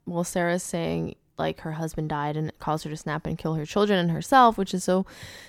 Well, Sarah's saying like her husband died and it caused her to snap and kill her children and herself, which is so